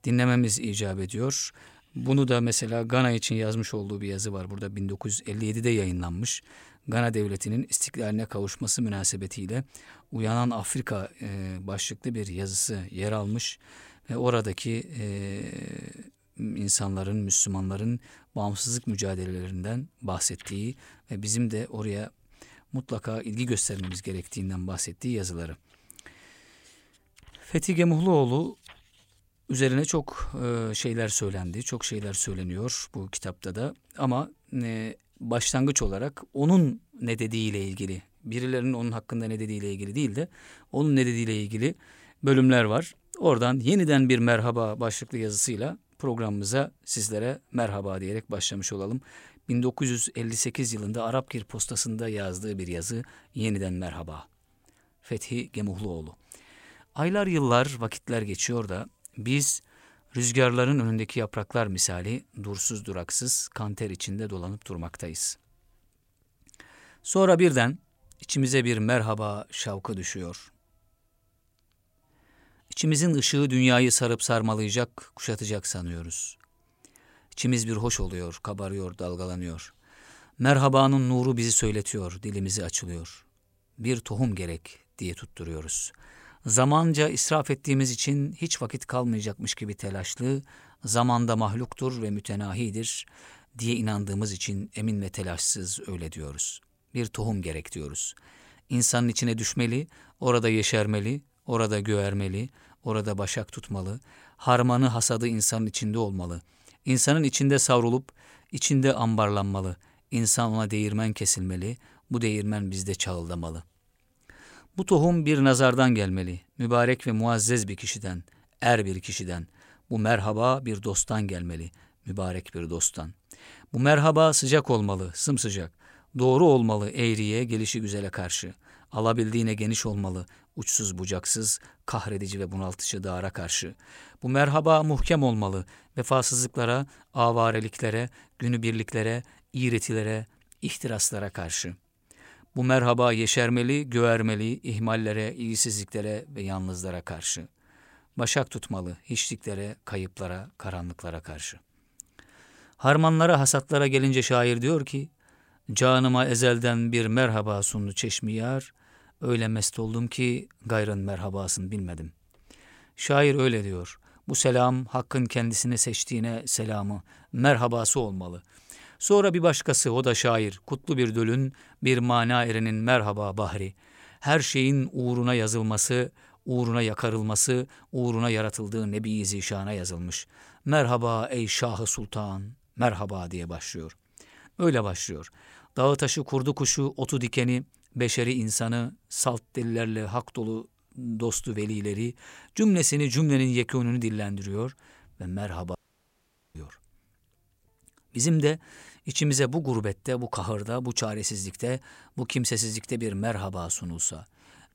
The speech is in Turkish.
dinlememiz icap ediyor. Bunu da mesela Gana için yazmış olduğu bir yazı var. Burada 1957'de yayınlanmış. Gana Devleti'nin istiklaline kavuşması münasebetiyle Uyanan Afrika e, başlıklı bir yazısı yer almış. Ve oradaki e, insanların, Müslümanların bağımsızlık mücadelelerinden bahsettiği ve bizim de oraya ...mutlaka ilgi göstermemiz gerektiğinden bahsettiği yazıları. Fethi Gemuhluoğlu üzerine çok şeyler söylendi. Çok şeyler söyleniyor bu kitapta da. Ama başlangıç olarak onun ne dediğiyle ilgili... ...birilerinin onun hakkında ne dediğiyle ilgili değil de... ...onun ne dediğiyle ilgili bölümler var. Oradan yeniden bir merhaba başlıklı yazısıyla... ...programımıza sizlere merhaba diyerek başlamış olalım... 1958 yılında Arapkir postasında yazdığı bir yazı yeniden merhaba. Fethi Gemuhluoğlu. Aylar yıllar vakitler geçiyor da biz rüzgarların önündeki yapraklar misali dursuz duraksız kanter içinde dolanıp durmaktayız. Sonra birden içimize bir merhaba şavku düşüyor. İçimizin ışığı dünyayı sarıp sarmalayacak, kuşatacak sanıyoruz. İçimiz bir hoş oluyor, kabarıyor, dalgalanıyor. Merhaba'nın nuru bizi söyletiyor, dilimizi açılıyor. Bir tohum gerek diye tutturuyoruz. Zamanca israf ettiğimiz için hiç vakit kalmayacakmış gibi telaşlı, zamanda mahluktur ve mütenahidir diye inandığımız için emin ve telaşsız öyle diyoruz. Bir tohum gerek diyoruz. İnsanın içine düşmeli, orada yeşermeli, orada göğermeli, orada başak tutmalı, harmanı hasadı insanın içinde olmalı. İnsanın içinde savrulup, içinde ambarlanmalı. İnsan ona değirmen kesilmeli, bu değirmen bizde çağıldamalı. Bu tohum bir nazardan gelmeli, mübarek ve muazzez bir kişiden, er bir kişiden. Bu merhaba bir dosttan gelmeli, mübarek bir dosttan. Bu merhaba sıcak olmalı, sımsıcak. Doğru olmalı eğriye, gelişi güzele karşı.'' alabildiğine geniş olmalı, uçsuz bucaksız, kahredici ve bunaltıcı dağara karşı. Bu merhaba muhkem olmalı, vefasızlıklara, avareliklere, günübirliklere, iğretilere, ihtiraslara karşı. Bu merhaba yeşermeli, güvermeli, ihmallere, iyisizliklere ve yalnızlara karşı. Başak tutmalı, hiçliklere, kayıplara, karanlıklara karşı. Harmanlara, hasatlara gelince şair diyor ki, Canıma ezelden bir merhaba sunlu çeşmiyar, yar, Öyle mest oldum ki gayrın merhabasını bilmedim. Şair öyle diyor. Bu selam hakkın kendisini seçtiğine selamı, merhabası olmalı. Sonra bir başkası o da şair. Kutlu bir dölün, bir mana erinin merhaba bahri. Her şeyin uğruna yazılması, uğruna yakarılması, uğruna yaratıldığı Nebi-i Zişan'a yazılmış. Merhaba ey şahı Sultan, merhaba diye başlıyor. Öyle başlıyor. Dağ taşı kurdu kuşu, otu dikeni, beşeri insanı, salt delilerle hak dolu dostu velileri, cümlesini cümlenin yekununu dillendiriyor ve merhaba oluyor. Bizim de içimize bu gurbette, bu kahırda, bu çaresizlikte, bu kimsesizlikte bir merhaba sunulsa,